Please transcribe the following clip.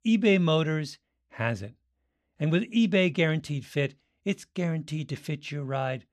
ebay motors has it and with ebay guaranteed fit it's guaranteed to fit your ride